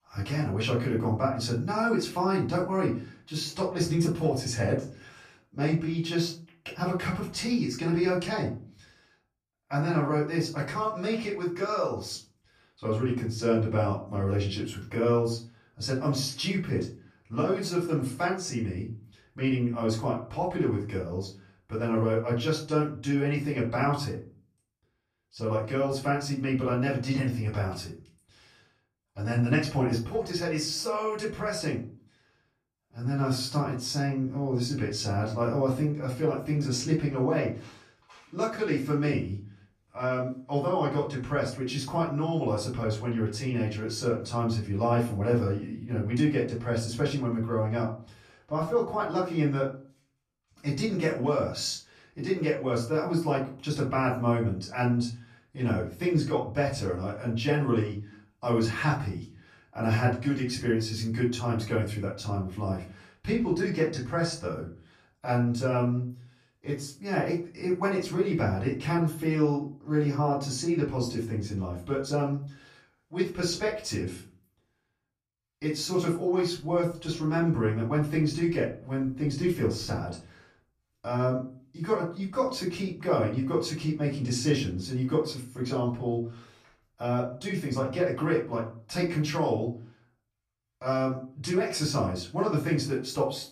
Again, I wish I could have gone back and said, No, it's fine. Don't worry. Just stop listening to Portishead maybe just have a cup of tea it's going to be okay and then i wrote this i can't make it with girls so i was really concerned about my relationships with girls i said i'm stupid loads of them fancy me meaning i was quite popular with girls but then i wrote i just don't do anything about it so like girls fancied me but i never did anything about it and then the next point is Head is so depressing and then i started saying oh this is a bit sad like oh i think i feel like things are slipping away luckily for me um, although i got depressed which is quite normal i suppose when you're a teenager at certain times of your life and whatever you, you know we do get depressed especially when we're growing up but i feel quite lucky in that it didn't get worse it didn't get worse that was like just a bad moment and you know things got better and i and generally i was happy and I had good experiences and good times going through that time of life. People do get depressed though, and um, it's yeah, it, it, when it's really bad, it can feel really hard to see the positive things in life. But um, with perspective, it's sort of always worth just remembering that when things do get, when things do feel sad, um, you got to, you've got to keep going. You've got to keep making decisions, and you've got to, for example. Uh, do things like get a grip, like take control. Um, do exercise. One of the things that stops